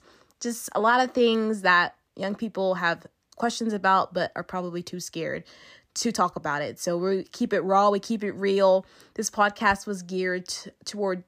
just a lot of things that young people have questions about, but are probably too scared to talk about it. So we keep it raw, we keep it real. This podcast was geared t- toward